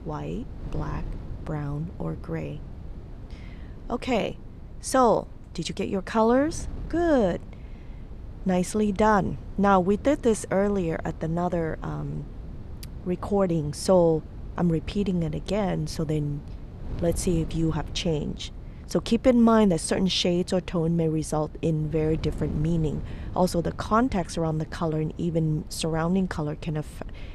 white, black, brown, or gray. Okay, so did you get your colors? Good. Nicely done. Now, we did this earlier at another um, recording, so I'm repeating it again. So then let's see if you have changed. So keep in mind that certain shades or tone may result in very different meaning. Also the context around the color and even surrounding color can, aff-